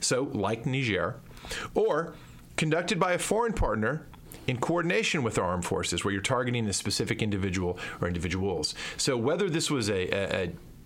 so like niger or conducted by a foreign partner in coordination with our armed forces where you're targeting a specific individual or individuals so whether this was a, a, a